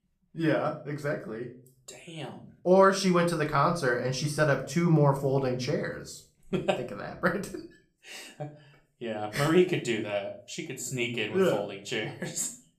Yeah, exactly. Damn. Or she went to the concert and she set up two more folding chairs. Think of that, right? <Brandon. laughs> yeah, Marie could do that. She could sneak in with yeah. folding chairs.